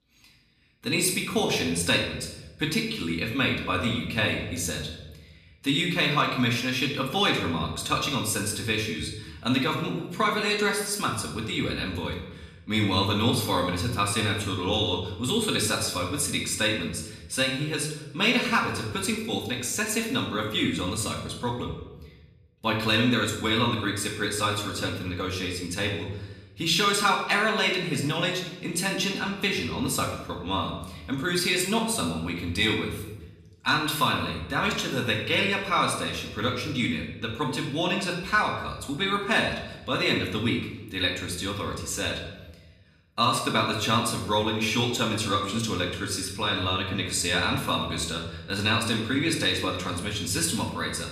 There needs to be caution in statements, particularly if made by the UK, he said. The UK High Commissioner should avoid remarks touching on sensitive issues, and the government will privately address this matter with the UN envoy. Meanwhile, the Norse Foreign Minister Tassina Turolo was also dissatisfied with Sidiq's statements, saying he has made a habit of putting forth an excessive number of views on the Cyprus problem. By claiming there is will on the Greek Cypriot side to return to the negotiating table, he shows how error-laden his knowledge, intention and vision on the Cyprus problem are, and proves he is not someone we can deal with. And finally, damage to the Vegalia power station production unit that prompted warnings of power cuts will be repaired by the end of the week, the electricity authority said. Asked about the chance of rolling short-term interruptions to electricity supply in Larnaca, Nicosia and Farmagusta, as announced in previous days by the transmission system operator,